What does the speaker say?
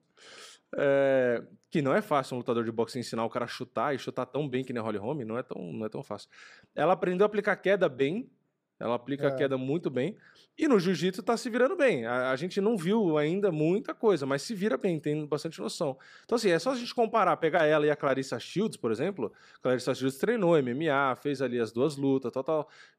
É, que não é fácil um lutador de boxe ensinar o cara a chutar e chutar tão bem que nem Holly Home, não, é não é tão fácil. Ela aprendeu a aplicar queda bem. Ela aplica é. a queda muito bem. E no jiu-jitsu tá se virando bem. A, a gente não viu ainda muita coisa, mas se vira bem, tem bastante noção. Então assim, é só a gente comparar, pegar ela e a Clarissa Shields, por exemplo, a Clarissa Shields treinou MMA, fez ali as duas lutas, tal, tal.